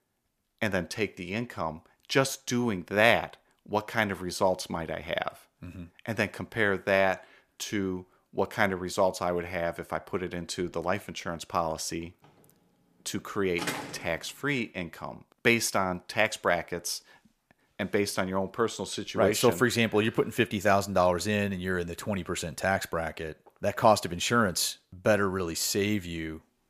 and then take the income, just doing that, what kind of results might I have? Mm-hmm. And then compare that to what kind of results I would have if I put it into the life insurance policy. To create tax-free income based on tax brackets and based on your own personal situation. Right. So, for example, you're putting fifty thousand dollars in, and you're in the twenty percent tax bracket. That cost of insurance better really save you.